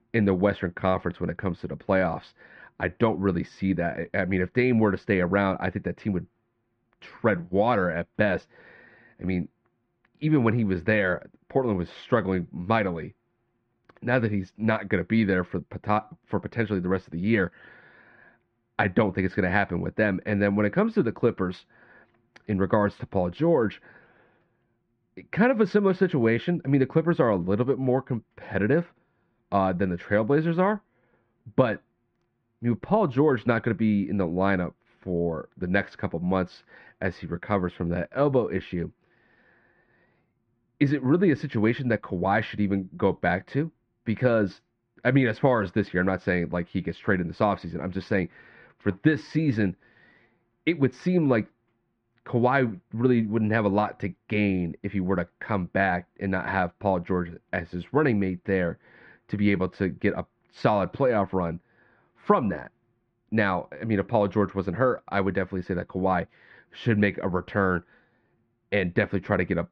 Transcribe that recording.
In the Western Conference, when it comes to the playoffs, I don't really see that. I mean, if Dame were to stay around, I think that team would tread water at best. I mean, even when he was there, Portland was struggling mightily. Now that he's not going to be there for pot- for potentially the rest of the year, I don't think it's going to happen with them. And then when it comes to the Clippers, in regards to Paul George, kind of a similar situation. I mean, the Clippers are a little bit more competitive. Uh, than the Trailblazers are. But you know, Paul George not going to be in the lineup for the next couple of months as he recovers from that elbow issue. Is it really a situation that Kawhi should even go back to? Because I mean as far as this year, I'm not saying like he gets traded in this offseason. I'm just saying for this season, it would seem like Kawhi really wouldn't have a lot to gain if he were to come back and not have Paul George as his running mate there. To be able to get a solid playoff run from that. Now, I mean, if Paul George wasn't hurt, I would definitely say that Kawhi should make a return and definitely try to get a